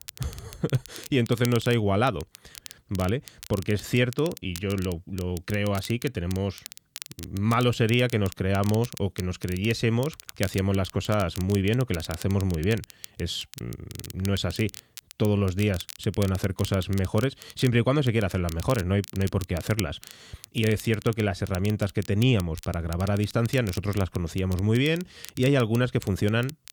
y entonces nos ha igualado. ¿Vale? Porque es cierto, y yo lo, lo creo así, que tenemos. malo sería que nos creamos o que nos creyésemos que hacíamos las cosas muy bien o que las hacemos muy bien. Es... no es así. Todos los días se pueden hacer cosas mejores, siempre y cuando se quiera hacerlas mejores, no hay, no hay por qué hacerlas. Y es cierto que las herramientas que teníamos para grabar a distancia nosotros las conocíamos muy bien, y hay algunas que funcionan